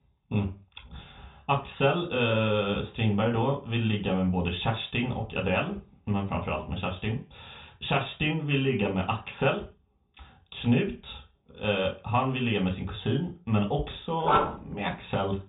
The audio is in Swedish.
Axel eh, Strindberg då vill ligga med både Kerstin och Adele, men framför allt med Kerstin. Kerstin vill ligga med Axel, Knut, Uh, han vill ligga med sin kusin, men också med Axel